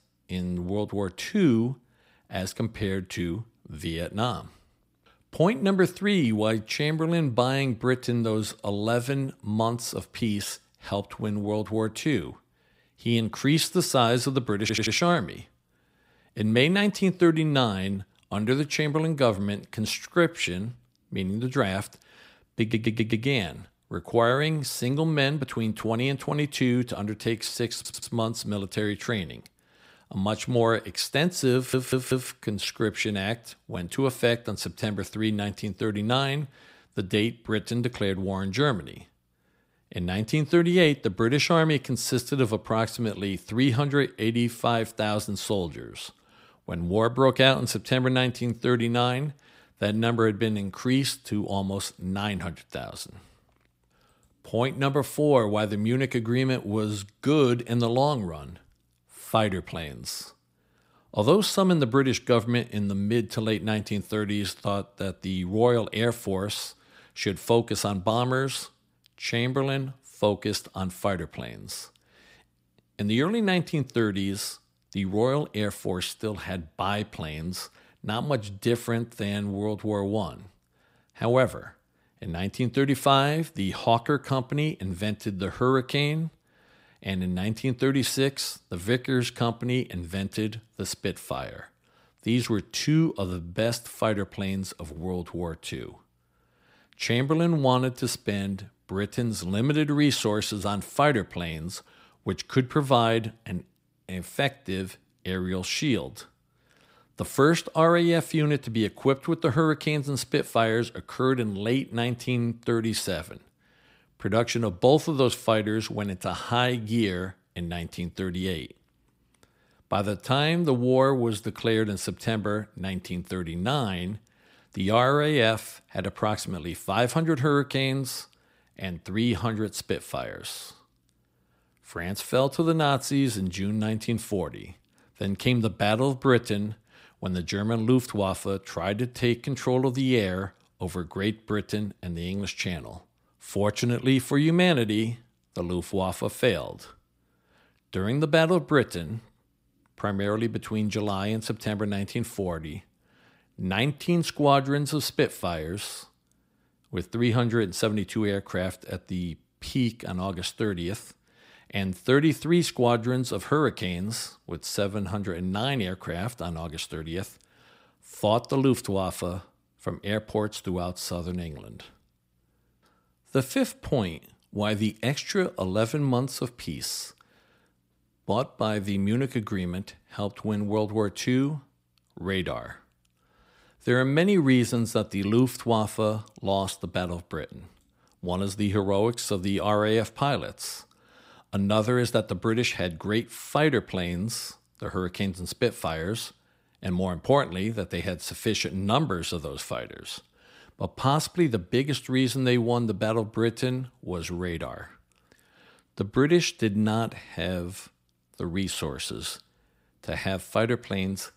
in World War II as compared to Vietnam. Point number three why Chamberlain buying Britain those 11 months of peace helped win World War II? He increased the size of the British Army. In May 1939, under the Chamberlain government, conscription, meaning the draft, began requiring single men between 20 and 22 to undertake 6 months military training a much more extensive conscription act went to effect on September 3 1939 the date Britain declared war on Germany in 1938 the British army consisted of approximately 385000 soldiers when war broke out in September 1939 that number had been increased to almost 900000 Point number four why the Munich Agreement was good in the long run fighter planes. Although some in the British government in the mid to late 1930s thought that the Royal Air Force should focus on bombers, Chamberlain focused on fighter planes. In the early 1930s, the Royal Air Force still had biplanes, not much different than World War I. However, in 1935, the Hawker Company invented the Hurricane, and in 1936, the Vickers Company invented the Spitfire. These were two of the best fighter planes of World War II. Chamberlain wanted to spend Britain's limited resources on fighter planes, which could provide an effective aerial shield. The first RAF unit to be equipped with the Hurricanes and Spitfires occurred in late 1937. Production of both of those fighters went into high gear in 1938. By the time the war was declared in September 1939, the RAF had approximately 500 Hurricanes and 300 Spitfires. France fell to the Nazis in June 1940. Then came the Battle of Britain. When the German Luftwaffe tried to take control of the air over Great Britain and the English Channel. Fortunately for humanity, the Luftwaffe failed. During the Battle of Britain, primarily between July and September 1940, 19 squadrons of Spitfires, with 372 aircraft at the peak on August 30th, And 33 squadrons of Hurricanes with 709 aircraft on August 30th fought the Luftwaffe from airports throughout southern England. The fifth point why the extra 11 months of peace bought by the Munich Agreement helped win World War II radar. There are many reasons that the Luftwaffe lost the Battle of Britain. One is the heroics of the RAF pilots. Another is that the British had great fighter planes, the Hurricanes and Spitfires, and more importantly, that they had sufficient numbers of those fighters. But possibly the biggest reason they won the Battle of Britain was radar. The British did not have the resources to have fighter planes